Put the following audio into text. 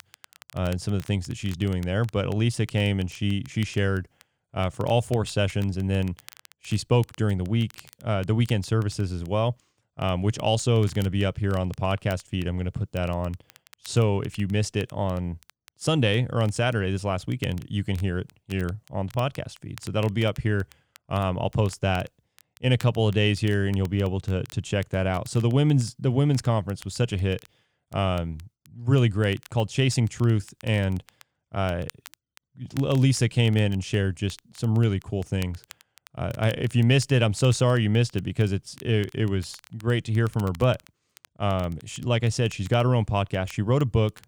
uh, and some of the things that she's doing there. But Elisa came and she she shared uh, for all four sessions, and then she spoke during the week, uh, the weekend services as well, um, which also is going to be up here on the podcast feed. I'm going to put that on. So if you missed it on Sunday or on Saturday this last weekend, you can hear it here on the podcast feed. So that'll be up here. Um, I'll post that in a couple of days here and you'll be able to to check that out. So the women's the women's conference was such a hit. Um really great called Chasing Truth and uh Alisa came in and shared just some really cool things. Uh, I if you missed it, I'm so sorry you missed it because it's it, it was great to hear from her, but um she, like I said, she's got her own podcast. She wrote a book